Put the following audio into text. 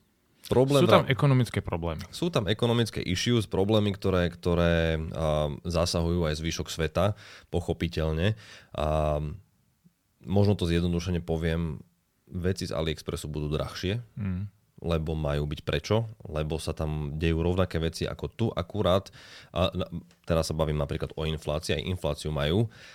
problém... Sú tam ekonomické problémy. Sú tam ekonomické issues, problémy, ktoré, ktoré um, zasahujú aj zvyšok sveta, pochopiteľne. Um, možno to zjednodušene poviem, veci z AliExpressu budú drahšie. Mm lebo majú byť prečo, lebo sa tam dejú rovnaké veci ako tu, akurát, a teraz sa bavím napríklad o inflácii, aj infláciu majú,